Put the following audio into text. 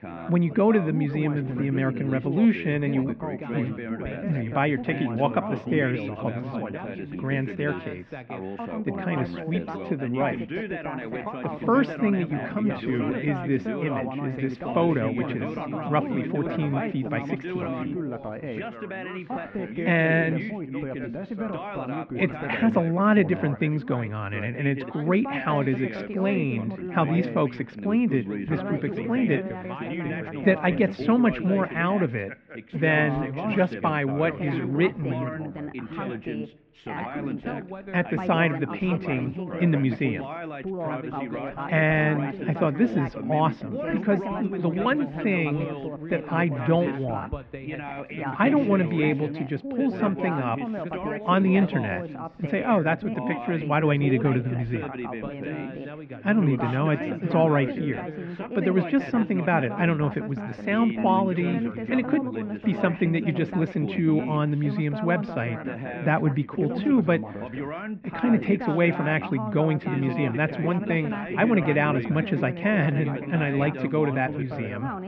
when you go to the Museum of the American Revolution and you you, you know, you buy your ticket, you walk up the stairs called this grand staircase. That kind of sweeps to the right. The first thing that you come to is this image, is this photo, which is roughly 14 feet by 16 feet. And it has a lot of different things going on in it. And it's great how it is explained, how these folks explained it, this group explained it, that I get so much more out of it than just by what is written at the side of the painting in the museum. And I thought this is awesome because the one thing that I don't want I don't want to be able to just pull something up on the internet and say oh that's what the picture is why do I need to go to the museum? I don't need to know it's it's all right here. But there was just something about it. I don't know if it was the sound quality and it could be something that you just listen to on the museum's website. That would be cool too, but it kind of takes away from actually going to the museum. That's one thing I want to get out as much as I can. And, and I like to go to that museum.